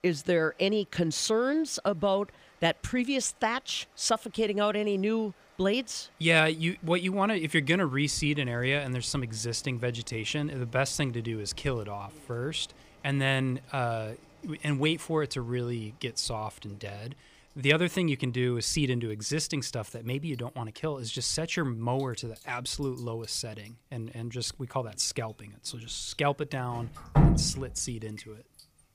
is there any concerns about that previous thatch suffocating out any new blades yeah you what you want to if you're gonna reseed an area and there's some existing vegetation the best thing to do is kill it off mm-hmm. first and then uh, and wait for it to really get soft and dead the other thing you can do is seed into existing stuff that maybe you don't want to kill is just set your mower to the absolute lowest setting and, and just, we call that scalping it. So just scalp it down and then slit seed into it.